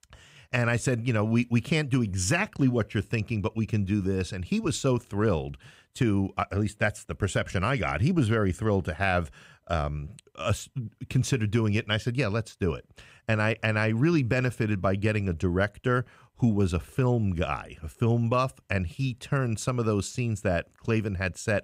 and i said you know we, we can't do exactly what you're thinking but we can do this and he was so thrilled to uh, at least that's the perception i got he was very thrilled to have um, us consider doing it and i said yeah let's do it and i and i really benefited by getting a director who was a film guy, a film buff, and he turned some of those scenes that Clavin had set